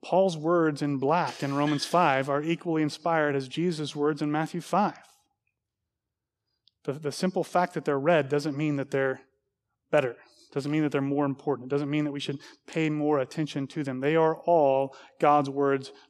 paul's words in black in romans 5 are equally inspired as jesus' words in matthew 5 the, the simple fact that they're red doesn't mean that they're better doesn't mean that they're more important it doesn't mean that we should pay more attention to them they are all god's words